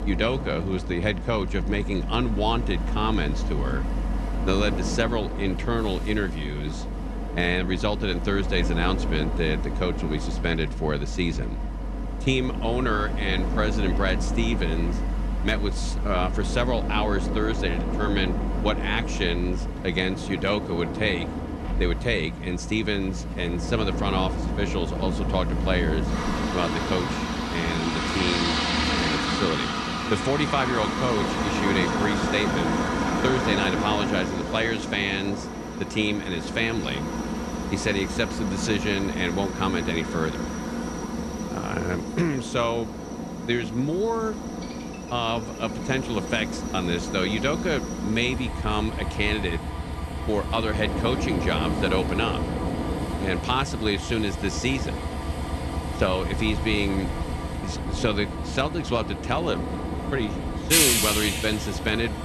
Yudoka, who's the head coach, of making unwanted comments to her that led to several internal interviews and resulted in Thursday's announcement that the coach will be suspended for the season. Team owner and president Brad Stevens met with uh, for several hours Thursday to determine what actions against Yudoka would take they would take and Stevens and some of the front office officials also talked to players about the coach and the team and the facility. The 45-year-old coach issued a brief statement Thursday night apologizing to the players, fans, the team, and his family. He said he accepts the decision and won't comment any further. Um, so there's more of a potential effects on this, though. Yudoka may become a candidate for other head coaching jobs that open up and possibly as soon as this season. So if he's being, so the Celtics will have to tell him pretty soon whether he's been suspended